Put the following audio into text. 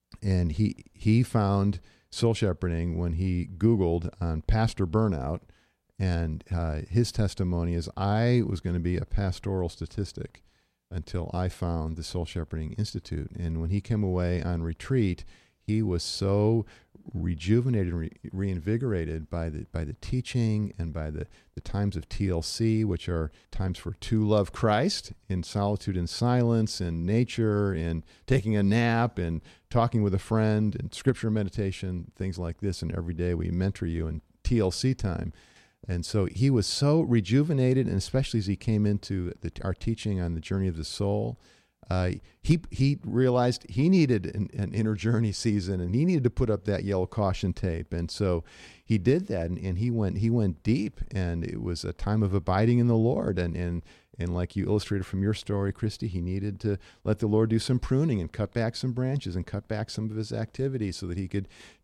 and he He found soul shepherding when he googled on pastor burnout and uh, his testimony is I was going to be a pastoral statistic until I found the soul shepherding Institute, and when he came away on retreat, he was so. Rejuvenated and reinvigorated by the, by the teaching and by the, the times of TLC, which are times for to love Christ in solitude and silence and nature and taking a nap and talking with a friend and scripture meditation, things like this. And every day we mentor you in TLC time. And so he was so rejuvenated, and especially as he came into the, our teaching on the journey of the soul. Uh, he he realized he needed an, an inner journey season, and he needed to put up that yellow caution tape, and so he did that, and, and he went he went deep, and it was a time of abiding in the Lord, and and and like you illustrated from your story, Christy, he needed to let the Lord do some pruning and cut back some branches and cut back some of his activities so that he could